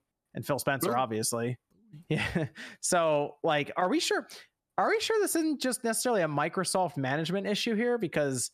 and Phil Spencer, Ooh. obviously. Yeah. So like, are we sure? Are we sure this isn't just necessarily a Microsoft management issue here? Because